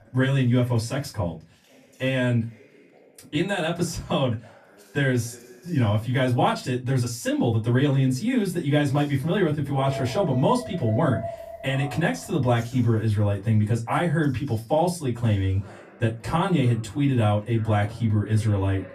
Raelian UFO sex cult. And in that episode, there's You know, if you guys watched it, there's a symbol that the Raelians use that you guys might be familiar with if you watched our show, but most people weren't. And it connects to the Black Hebrew Israelite thing because I heard people falsely claiming that Kanye had tweeted out a Black Hebrew Israelite